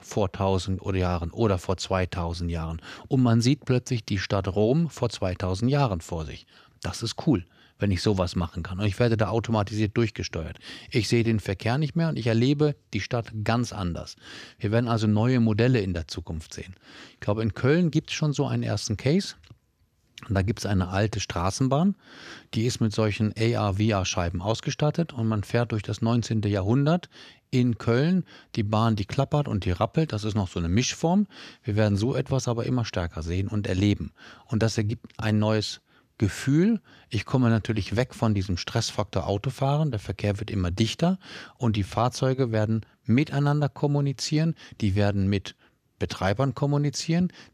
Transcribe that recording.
vor 1000 oder Jahren oder vor 2000 Jahren? Und man sieht plötzlich die Stadt Rom vor 2000 Jahren vor sich. Das ist cool, wenn ich sowas machen kann. Und ich werde da automatisiert durchgesteuert. Ich sehe den Verkehr nicht mehr und ich erlebe die Stadt ganz anders. Wir werden also neue Modelle in der Zukunft sehen. Ich glaube, in Köln gibt es schon so einen ersten Case. Und da gibt es eine alte Straßenbahn, die ist mit solchen AR-VR-Scheiben ausgestattet und man fährt durch das 19. Jahrhundert in Köln. Die Bahn, die klappert und die rappelt. Das ist noch so eine Mischform. Wir werden so etwas aber immer stärker sehen und erleben. Und das ergibt ein neues Gefühl. Ich komme natürlich weg von diesem Stressfaktor Autofahren. Der Verkehr wird immer dichter und die Fahrzeuge werden miteinander kommunizieren. Die werden mit Betreibern kommunizieren,